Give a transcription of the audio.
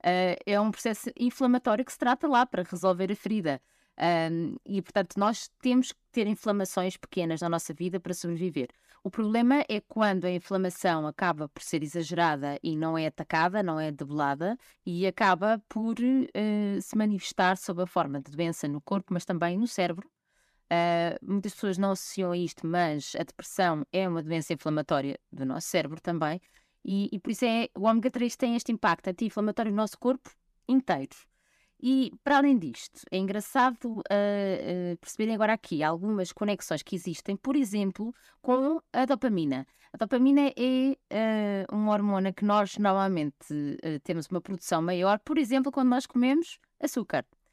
é um processo inflamatório que se trata lá para resolver a ferida. Um, e, portanto, nós temos que ter inflamações pequenas na nossa vida para sobreviver. O problema é quando a inflamação acaba por ser exagerada e não é atacada, não é develada e acaba por uh, se manifestar sob a forma de doença no corpo, mas também no cérebro. Uh, muitas pessoas não associam isto, mas a depressão é uma doença inflamatória do nosso cérebro também, e, e por isso é o ômega 3 tem este impacto anti-inflamatório no nosso corpo inteiro. E, para além disto, é engraçado uh, uh, perceberem agora aqui algumas conexões que existem, por exemplo, com a dopamina. A dopamina é uh, uma hormona que nós normalmente uh, temos uma produção maior, por exemplo, quando nós comemos açúcar.